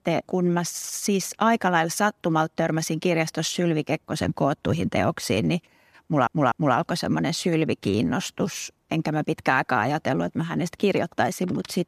kun mä siis aika lailla sattumalta törmäsin kirjastossa sylvikekkosen koottuihin teoksiin, niin mulla alkoi semmoinen sylvikiinnostus. Enkä mä pitkään ajatellut, että mä hänestä kirjoittaisin, mutta